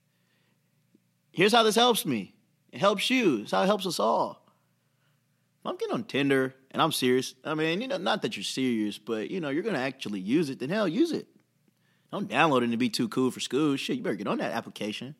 Here's how this helps me. It helps you. It's how it helps us all. I'm getting on Tinder and I'm serious. I mean, you know, not that you're serious, but you know, you're gonna actually use it, then hell use it. Don't download it to be too cool for school. Shit, you better get on that application.